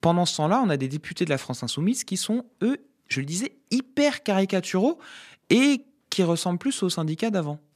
Pendant ce temps-là, on a des députés de la France Insoumise qui sont, eux, je le disais, hyper caricaturaux et qui ressemblent plus aux syndicats d'avant.